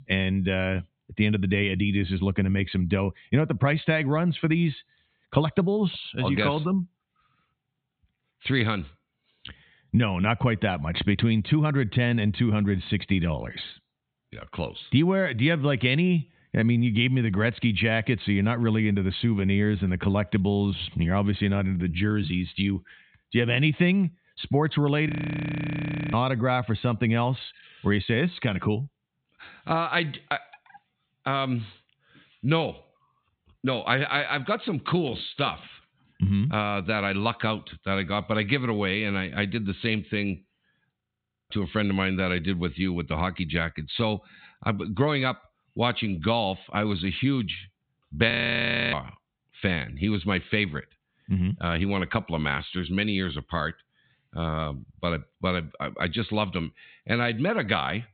And uh, at the end of the day, Adidas is looking to make some dough. You know what the price tag runs for these collectibles as I'll you guess. called them. Three hundred? No, not quite that much. Between two hundred ten and two hundred sixty dollars. Yeah, close. Do you wear? Do you have like any? I mean, you gave me the Gretzky jacket, so you're not really into the souvenirs and the collectibles. You're obviously not into the jerseys. Do you? Do you have anything sports related an autograph or something else where you say it's kind of cool? Uh I. I um, no, no. I, I I've got some cool stuff. Mm-hmm. Uh, that I luck out that I got, but I give it away. And I, I did the same thing to a friend of mine that I did with you with the hockey jacket. So, uh, growing up watching golf, I was a huge Ben Crenshaw fan. He was my favorite. Mm-hmm. Uh, he won a couple of Masters many years apart, uh, but I, but I, I just loved him. And I'd met a guy,